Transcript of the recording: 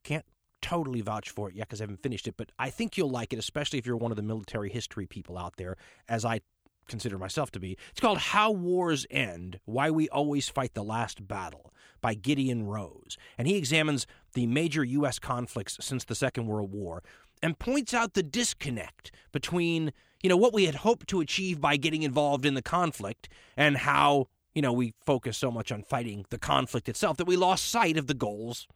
Can't totally vouch for it yet because I haven't finished it, but I think you'll like it, especially if you're one of the military history people out there, as I consider myself to be. It's called How Wars End Why We Always Fight the Last Battle by Gideon Rose. And he examines the major U.S. conflicts since the Second World War. And points out the disconnect between, you know, what we had hoped to achieve by getting involved in the conflict, and how, you know, we focus so much on fighting the conflict itself that we lost sight of the goals,